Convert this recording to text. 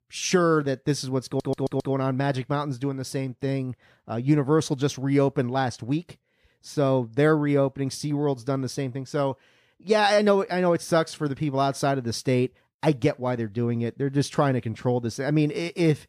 sure that this is what's going on. Magic Mountain's doing the same thing. Uh, Universal just reopened last week. So they're reopening. SeaWorld's done the same thing. So yeah, I know I know it sucks for the people outside of the state. I get why they're doing it. They're just trying to control this. I mean, if